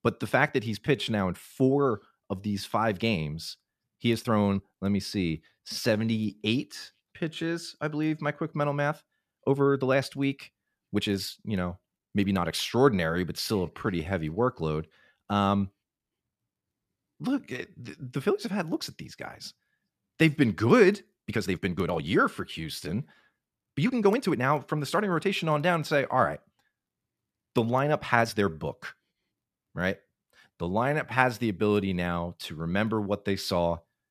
but the fact that he's pitched now in four of these five games, he has thrown, let me see, 78 pitches. I believe my quick mental math over the last week, which is, you know, maybe not extraordinary, but still a pretty heavy workload. Um, Look at the Phillips have had looks at these guys. They've been good because they've been good all year for Houston, but you can go into it now from the starting rotation on down and say, all right, the lineup has their book right the lineup has the ability now to remember what they saw